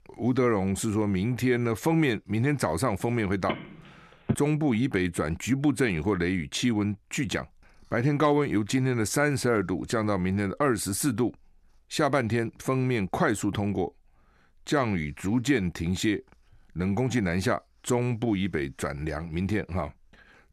吴德荣是说明天呢，封面明天早上封面会到中部以北转局部阵雨或雷雨，气温剧降，白天高温由今天的三十二度降到明天的二十四度，下半天封面快速通过，降雨逐渐停歇，冷空气南下。中部以北转凉，明天哈